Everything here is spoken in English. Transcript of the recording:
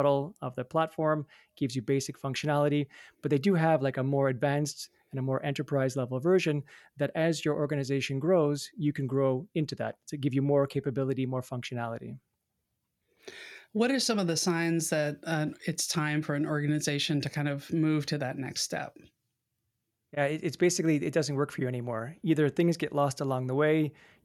of the platform gives you basic functionality, but they do have like a more advanced and a more enterprise level version that as your organization grows, you can grow into that to give you more capability, more functionality. What are some of the signs that uh, it's time for an organization to kind of move to that next step? Uh, it, it's basically it doesn't work for you anymore. Either things get lost along the way,